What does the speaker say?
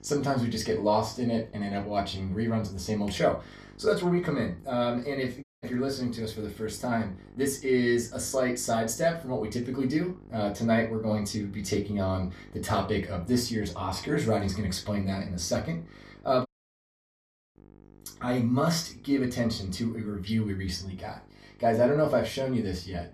sometimes we just get lost in it and end up watching reruns of the same old show. So that's where we come in. Um, and if again, if you're listening to us for the first time, this is a slight sidestep from what we typically do. Uh, tonight, we're going to be taking on the topic of this year's Oscars. Rodney's going to explain that in a second. Uh, but i must give attention to a review we recently got guys i don't know if i've shown you this yet